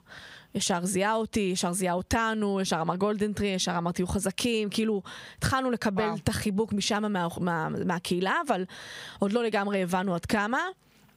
ישר זיהה אותי, ישר זיהה אותנו, ישר אמר גולדנטרי, ישר אמר תהיו חזקים. כאילו, התחלנו לקבל את wow. החיבוק משם מה, מה, מה, מהקהילה, אבל עוד לא לגמרי הבנו עד כמה.